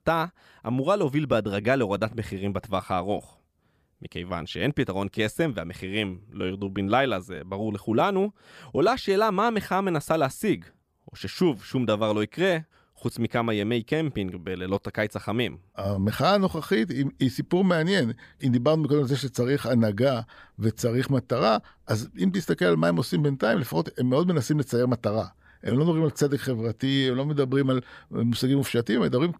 אמורה להוביל בהדרגה להורדת מחירים בטווח הארוך. מכיוון שאין פתרון קסם והמחירים לא ירדו בן לילה, זה ברור לכולנו, עולה השאלה מה המחאה מנסה להשיג, או ששוב שום דבר לא יקרה חוץ מכמה ימי קמפינג בלילות הקיץ החמים. המחאה הנוכחית היא סיפור מעניין. אם דיברנו קודם על זה שצריך הנהגה וצריך מטרה, אז אם תסתכל על מה הם עושים בינתיים, לפחות הם מאוד מנסים לצייר מטרה. הם לא מדברים על צדק חברתי, הם לא מדברים על מושגים מופשטים, הם מדברים